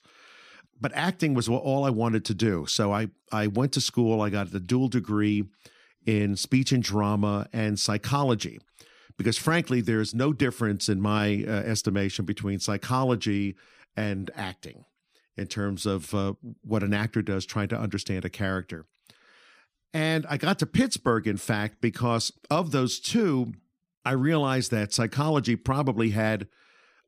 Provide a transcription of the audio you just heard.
but acting was all i wanted to do so I, I went to school i got a dual degree in speech and drama and psychology because frankly there's no difference in my uh, estimation between psychology and acting in terms of uh, what an actor does trying to understand a character and i got to pittsburgh in fact because of those two i realized that psychology probably had